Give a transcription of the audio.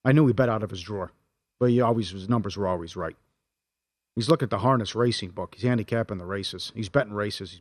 I knew he bet out of his drawer. But he always his numbers were always right. He's looking at the harness racing book. He's handicapping the races. He's betting races. He's